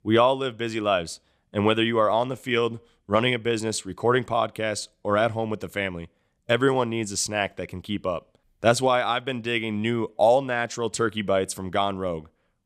We all live busy lives, and whether you are on the field, running a business, recording podcasts, or at home with the family, everyone needs a snack that can keep up. That's why I've been digging new, all natural turkey bites from Gone Rogue.